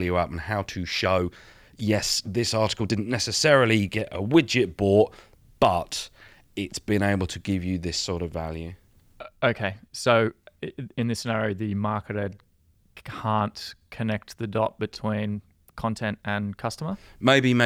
up and how to show yes this article didn't necessarily get a widget bought but it's been able to give you this sort of value. Uh, okay so in this scenario the marketer can't connect the dot between content and customer maybe